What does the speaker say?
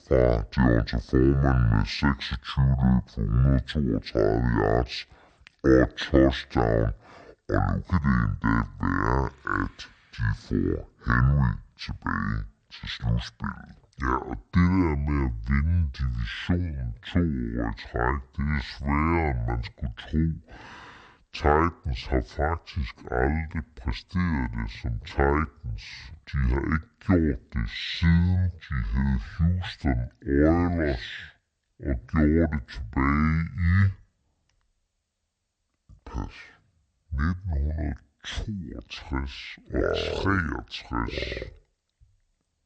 fra Deontay Foreman med 26 løb for 132 yards og touchdown. Og nu kan det endda være, at de får Henry tilbage til slutspillet. Ja, og det der med at vinde divisionen to år i træk, det er sværere, end man skulle tro. Titans har faktisk aldrig præsteret det som Titans. De har ikke gjort det siden de hed Houston Oilers og gjorde det tilbage i... Pas. 1962 og wow. 63.